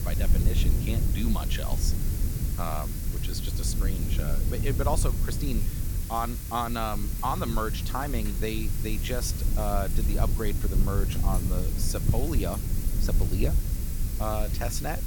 by definition, can't do much else, um, which is just a strange. Uh, but, but also, Christine, on on um, on the merge timing, they they just uh, did the upgrade for the merge on the Sepolia Sepolia uh, test net,